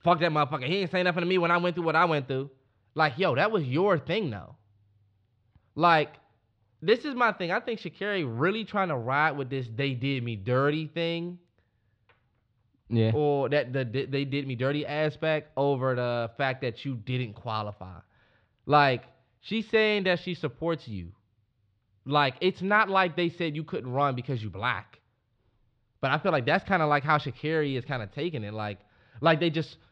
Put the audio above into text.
fuck that motherfucker. He ain't saying nothing to me when I went through what I went through. Like, yo, that was your thing though. Like, this is my thing. I think Shakira really trying to ride with this "they did me dirty" thing. Yeah, or that the, the they did me dirty aspect over the fact that you didn't qualify. Like, she's saying that she supports you like it's not like they said you couldn't run because you black but i feel like that's kind of like how shakiri is kind of taking it like like they just